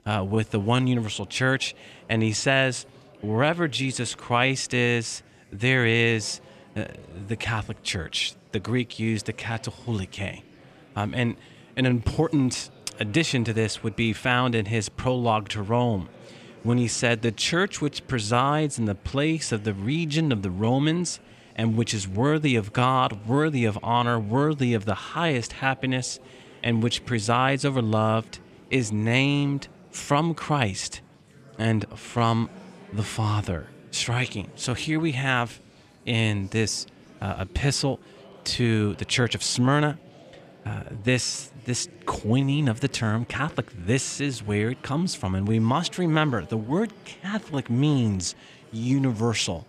uh, with the one universal church. And he says, wherever Jesus Christ is, there is uh, the Catholic church. The Greek used the Um and, and an important Addition to this would be found in his prologue to Rome, when he said, The church which presides in the place of the region of the Romans, and which is worthy of God, worthy of honor, worthy of the highest happiness, and which presides over loved, is named from Christ and from the Father. Striking. So here we have in this uh, epistle to the church of Smyrna. Uh, this this coining of the term Catholic, this is where it comes from. And we must remember the word Catholic means universal,